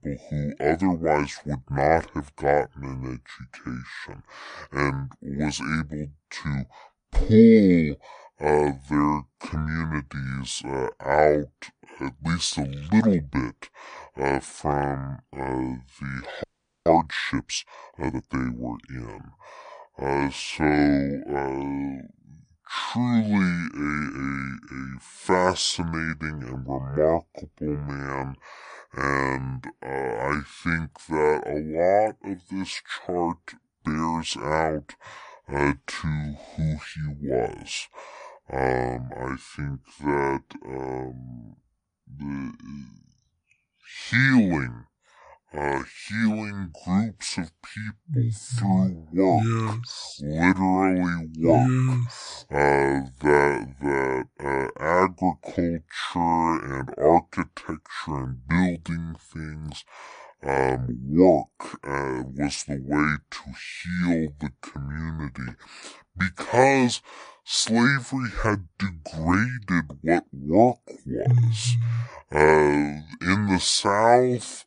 who otherwise would not have gotten an education and was able to pull uh, their communities uh, out at least a little bit uh, from uh, the hardships uh, that they were in. Uh, so, uh, truly a, a, a fascinating and remarkable man, and uh, I think that a lot of this chart bears out uh, to who he was. Um, I think that um, the Healing, uh, healing groups of people mm-hmm. through work—literally yes. work—that yes. uh, that, that uh, agriculture and architecture and building things, um, work uh, was the way to heal the community because slavery had degraded what work was mm-hmm. uh, in the South.